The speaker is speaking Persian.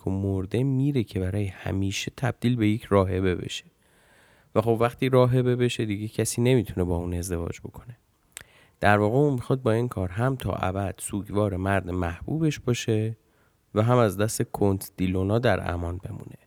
مرده میره که برای همیشه تبدیل به یک راهبه بشه. و خب وقتی راهبه بشه دیگه کسی نمیتونه با اون ازدواج بکنه. در واقع اون میخواد با این کار هم تا ابد سوگوار مرد محبوبش باشه و هم از دست کنت دیلونا در امان بمونه